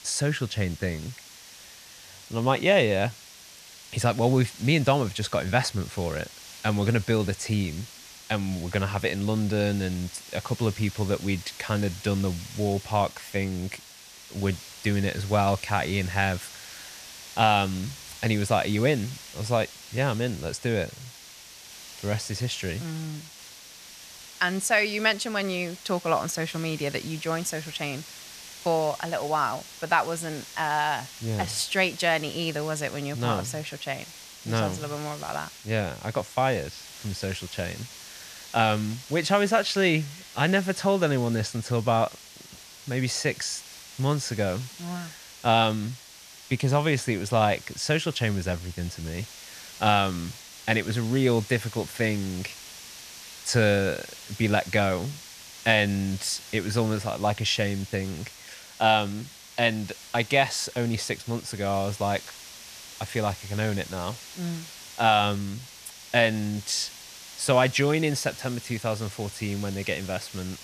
social chain thing? And I'm like, Yeah, yeah. He's like, Well, we've me and Dom have just got investment for it and we're gonna build a team and we're gonna have it in London and a couple of people that we'd kind of done the Wallpark thing were doing it as well, Catty and Hev. Um, and he was like, Are you in? I was like, Yeah, I'm in, let's do it. The rest is history. Mm. And so you mentioned when you talk a lot on social media that you joined Social Chain for a little while, but that wasn't a, yeah. a straight journey either, was it? When you're part no. of Social Chain, Can you tell no. us a little bit more about that. Yeah, I got fired from Social Chain, um, which I was actually—I never told anyone this until about maybe six months ago. Wow. Um, because obviously, it was like Social Chain was everything to me, um, and it was a real difficult thing to be let go and it was almost like a shame thing um and i guess only six months ago i was like i feel like i can own it now mm. um and so i joined in september 2014 when they get investment